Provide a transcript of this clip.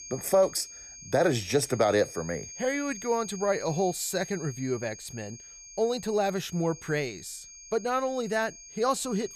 but folks, that is just about it for me. Harry would go on to write a whole second review of X-Men only to lavish more praise. But not only that, he also hit